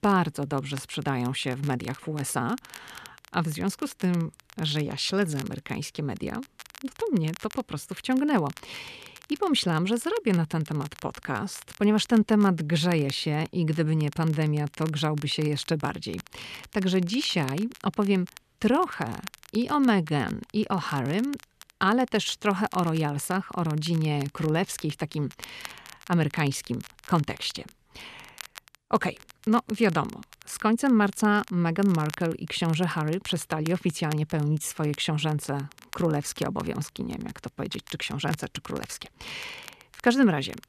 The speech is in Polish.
bardzo dobrze sprzedają się w mediach w USA. A w związku z tym, że ja śledzę amerykańskie media, no to mnie to po prostu wciągnęło. I pomyślałam, że zrobię na ten temat podcast, ponieważ ten temat grzeje się i gdyby nie pandemia, to grzałby się jeszcze bardziej. Także dzisiaj opowiem trochę i o Meghan, i o Harrym, ale też trochę o royalsach, o rodzinie królewskiej w takim amerykańskim kontekście. Okej, okay, no wiadomo, z końcem marca Meghan Markle i książę Harry przestali oficjalnie pełnić swoje książęce. Królewskie obowiązki, nie wiem jak to powiedzieć, czy książęce, czy królewskie. W każdym razie,